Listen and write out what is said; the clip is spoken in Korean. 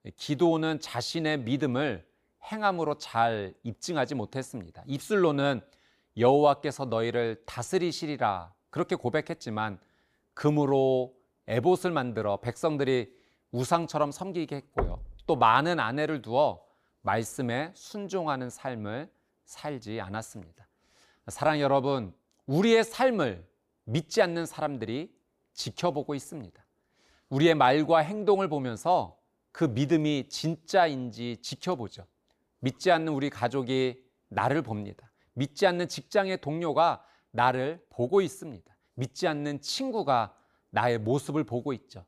기도는 자신의 믿음을 행함으로 잘 입증하지 못했습니다. 입술로는 여호와께서 너희를 다스리시리라 그렇게 고백했지만 금으로 애봇을 만들어 백성들이 우상처럼 섬기게 했고요. 또 많은 아내를 두어 말씀에 순종하는 삶을 살지 않았습니다. 사랑 여러분, 우리의 삶을 믿지 않는 사람들이 지켜보고 있습니다. 우리의 말과 행동을 보면서 그 믿음이 진짜인지 지켜보죠. 믿지 않는 우리 가족이 나를 봅니다. 믿지 않는 직장의 동료가 나를 보고 있습니다. 믿지 않는 친구가 나의 모습을 보고 있죠.